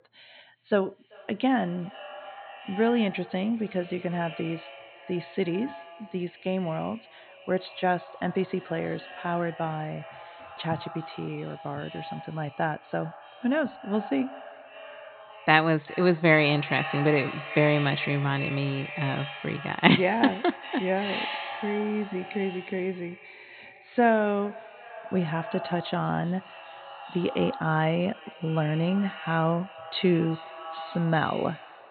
so again really interesting because you can have these these cities these game worlds where it's just npc players powered by chatgpt or bard or something like that so who knows we'll see that was it was very interesting but it very much reminded me of free guy yeah yeah crazy crazy crazy so we have to touch on the ai learning how to smell